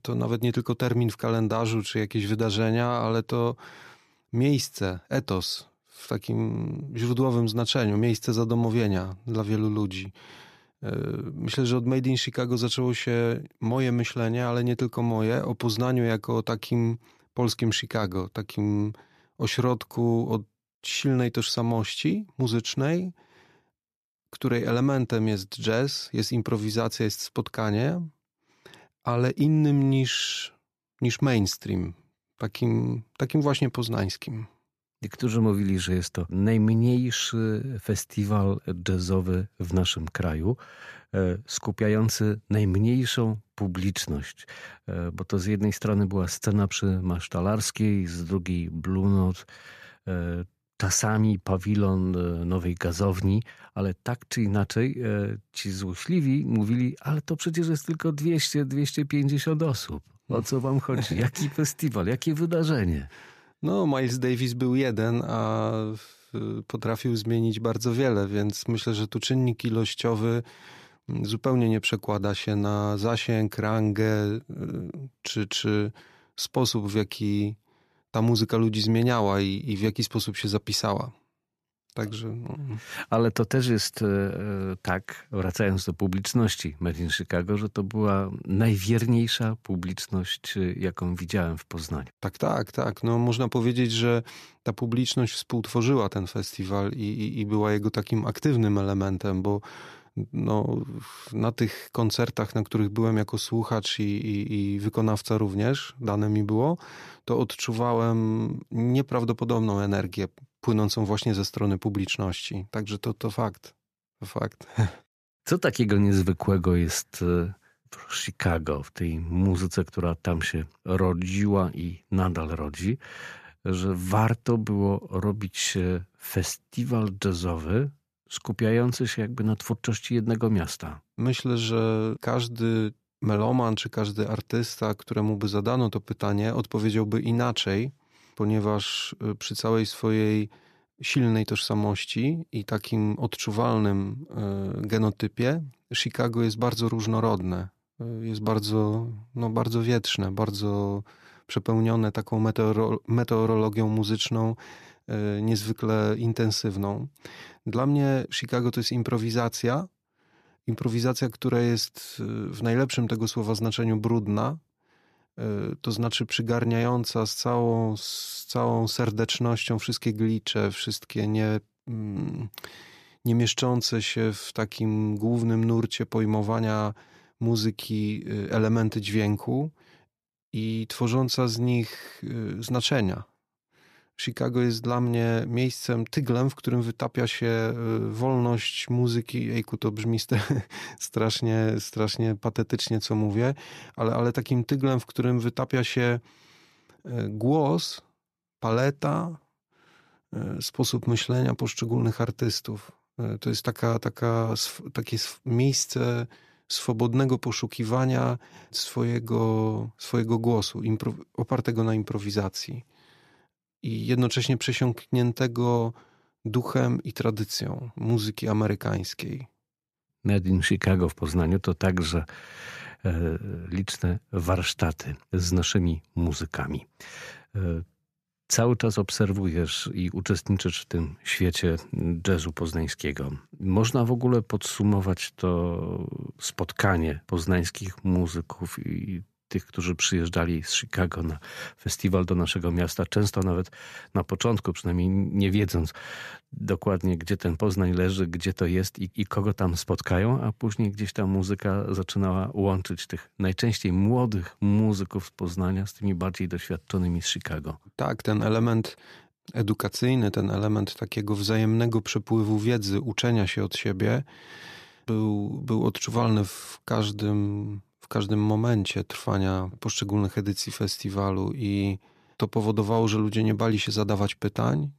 to nawet nie tylko termin w kalendarzu czy jakieś wydarzenia, ale to miejsce, etos. W takim źródłowym znaczeniu, miejsce zadomowienia dla wielu ludzi. Myślę, że od Made in Chicago zaczęło się moje myślenie, ale nie tylko moje, o poznaniu jako takim polskim Chicago, takim ośrodku od silnej tożsamości muzycznej, której elementem jest jazz, jest improwizacja, jest spotkanie, ale innym niż, niż mainstream, takim, takim właśnie poznańskim. Niektórzy mówili, że jest to najmniejszy festiwal jazzowy w naszym kraju, e, skupiający najmniejszą publiczność, e, bo to z jednej strony była scena przy Masztalarskiej, z drugiej Blue Note, e, czasami pawilon Nowej Gazowni, ale tak czy inaczej e, ci złośliwi mówili, ale to przecież jest tylko 200-250 osób, o co wam chodzi, jaki festiwal, jakie wydarzenie? No Miles Davis był jeden, a potrafił zmienić bardzo wiele, więc myślę, że tu czynnik ilościowy zupełnie nie przekłada się na zasięg, rangę czy, czy sposób w jaki ta muzyka ludzi zmieniała i, i w jaki sposób się zapisała. Także. No. Ale to też jest e, tak: wracając do publiczności Medin Chicago, że to była najwierniejsza publiczność, jaką widziałem w Poznaniu. Tak, tak, tak. No, można powiedzieć, że ta publiczność współtworzyła ten festiwal i, i, i była jego takim aktywnym elementem, bo no, na tych koncertach, na których byłem jako słuchacz, i, i, i wykonawca również dane mi było, to odczuwałem nieprawdopodobną energię. Płynącą właśnie ze strony publiczności. Także to, to fakt. To fakt. Co takiego niezwykłego jest w Chicago, w tej muzyce, która tam się rodziła i nadal rodzi, że warto było robić festiwal jazzowy, skupiający się jakby na twórczości jednego miasta? Myślę, że każdy meloman czy każdy artysta, któremu by zadano to pytanie, odpowiedziałby inaczej ponieważ przy całej swojej silnej tożsamości i takim odczuwalnym genotypie Chicago jest bardzo różnorodne. Jest bardzo, no, bardzo wietrzne, bardzo przepełnione taką meteorolo- meteorologią muzyczną niezwykle intensywną. Dla mnie Chicago to jest improwizacja, improwizacja, która jest w najlepszym tego słowa znaczeniu brudna, to znaczy przygarniająca z całą, z całą serdecznością wszystkie glicze, wszystkie nie, nie mieszczące się w takim głównym nurcie pojmowania muzyki elementy dźwięku i tworząca z nich znaczenia. Chicago jest dla mnie miejscem, tyglem, w którym wytapia się wolność muzyki. Ejku, to brzmi strasznie, strasznie, patetycznie, co mówię, ale, ale takim tyglem, w którym wytapia się głos, paleta, sposób myślenia poszczególnych artystów. To jest taka, taka, takie miejsce swobodnego poszukiwania swojego, swojego głosu impro, opartego na improwizacji. I jednocześnie przesiąkniętego duchem i tradycją muzyki amerykańskiej. Medin in Chicago w Poznaniu to także e, liczne warsztaty z naszymi muzykami. E, cały czas obserwujesz i uczestniczysz w tym świecie jazzu poznańskiego. Można w ogóle podsumować to spotkanie poznańskich muzyków i tych, którzy przyjeżdżali z Chicago na festiwal do naszego miasta, często nawet na początku, przynajmniej nie wiedząc dokładnie, gdzie ten Poznań leży, gdzie to jest i, i kogo tam spotkają, a później gdzieś ta muzyka zaczynała łączyć tych najczęściej młodych muzyków z Poznania z tymi bardziej doświadczonymi z Chicago. Tak, ten element edukacyjny, ten element takiego wzajemnego przepływu wiedzy, uczenia się od siebie był, był odczuwalny w każdym, w każdym momencie trwania poszczególnych edycji festiwalu, i to powodowało, że ludzie nie bali się zadawać pytań,